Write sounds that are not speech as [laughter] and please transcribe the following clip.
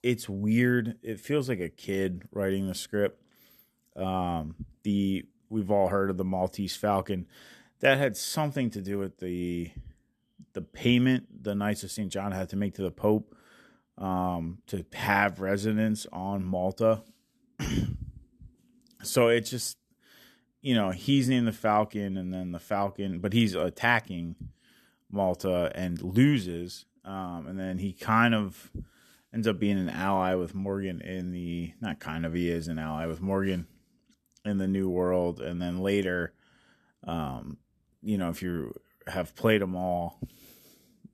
it's weird. It feels like a kid writing the script. Um, the we've all heard of the maltese falcon that had something to do with the the payment the knights of st john had to make to the pope um, to have residence on malta [laughs] so it's just you know he's in the falcon and then the falcon but he's attacking malta and loses um, and then he kind of ends up being an ally with morgan in the not kind of he is an ally with morgan in the new world and then later um you know if you have played them all